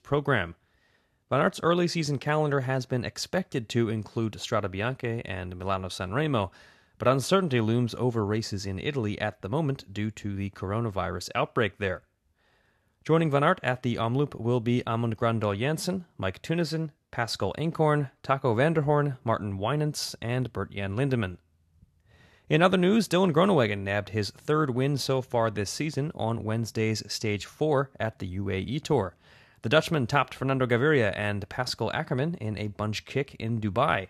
program." Van Aert's early season calendar has been expected to include Strade Bianche and Milano-San Remo. But uncertainty looms over races in Italy at the moment due to the coronavirus outbreak there. Joining Van Aert at the Omloop will be Amund Grandol Janssen, Mike Tunisen, Pascal Enkorn, Taco Vanderhorn, Martin Weinens, and Bert-Jan Lindemann. In other news, Dylan Gronewagen nabbed his third win so far this season on Wednesday's stage four at the UAE Tour. The Dutchman topped Fernando Gaviria and Pascal Ackerman in a bunch kick in Dubai.